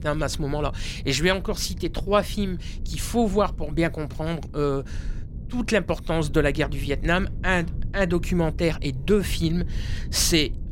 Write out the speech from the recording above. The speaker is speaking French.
à ce moment-là et je vais encore citer trois films qu'il faut voir pour bien comprendre euh, toute l'importance de la guerre du Vietnam un, un documentaire et deux films c'est